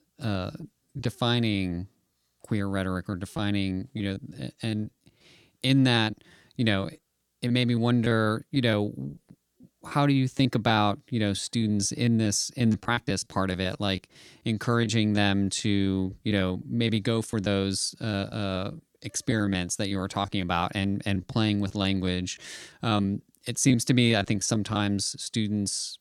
uh, defining queer rhetoric or defining, you know, and in that, you know, it made me wonder, you know how do you think about you know students in this in the practice part of it like encouraging them to you know maybe go for those uh, uh, experiments that you were talking about and and playing with language um, it seems to me i think sometimes students